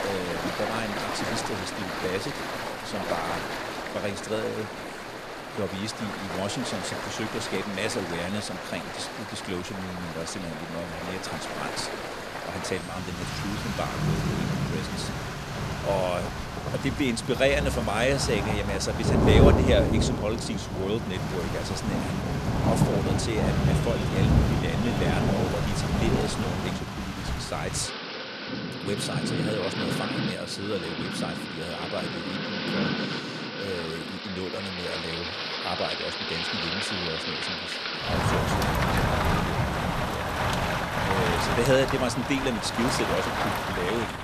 Øh, der var en aktivist, der hedder Stephen Bassett, øh, som var, var registreret øh, lobbyist i, i Washington, som forsøgte at skabe en masse awareness omkring dis, disclosure movement og simpelthen, at vi må have mere transparens. Og han talte meget om den her truth embargo, the alien presence. og og det blev inspirerende for mig at sige, at jamen altså, hvis han laver det her ExoPolitics World Network, altså sådan, at han opfordrer til, at folk i alle mulige lande i verden over, de etablerede sådan nogle eksopolitiske sites, websites, og jeg havde jo også noget erfaring med at sidde og lave websites, fordi jeg havde arbejdet inden for, øh, i Indien i nullerne med at lave arbejde også med danske hjemmesider, og sådan noget, som vi afsourcede, som så blev lavet derude i det der. Så der havde, det var sådan en del af mit skillset, også at kunne, kunne, lave en,